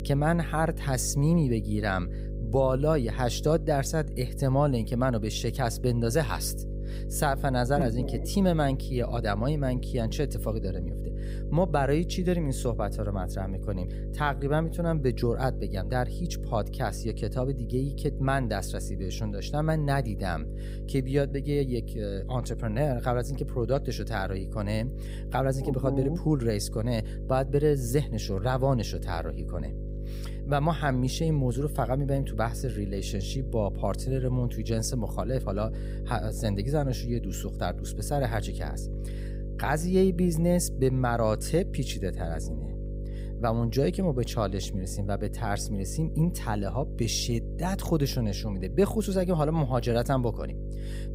که من هر تصمیمی بگیرم بالای 80 درصد احتمال اینکه منو به شکست بندازه هست صرف نظر از اینکه تیم من کیه آدمای من کیان چه اتفاقی داره میفته ما برای چی داریم این صحبت ها رو مطرح میکنیم تقریبا میتونم به جرأت بگم در هیچ پادکست یا کتاب دیگه ای که من دسترسی بهشون داشتم من ندیدم که بیاد بگه یک آنترپرنر قبل از اینکه پروداکتش رو طراحی کنه قبل از اینکه بخواد بره پول ریس کنه باید بره ذهنش رو روانش رو طراحی کنه و ما همیشه این موضوع رو فقط میبریم تو بحث ریلیشنشی با پارتنرمون توی جنس مخالف حالا زندگی زناشو یه دوست دختر دوست پسر هر چه که هست قضیه بیزنس به مراتب پیچیده تر از اینه و اون جایی که ما به چالش میرسیم و به ترس میرسیم این تله ها به شدت رو نشون میده به خصوص اگه حالا مهاجرت هم بکنیم